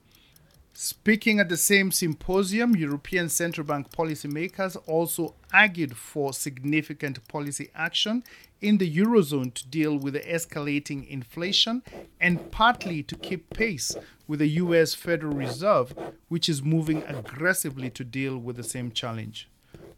Speaking at the same symposium, European Central Bank policymakers also argued for significant policy action in the Eurozone to deal with the escalating inflation and partly to keep pace with the US Federal Reserve, which is moving aggressively to deal with the same challenge.